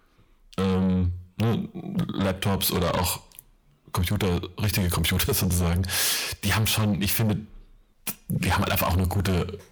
ähm, ne, Laptops oder auch Computer, richtige Computer sozusagen. Die haben schon, ich finde, die haben halt einfach auch eine gute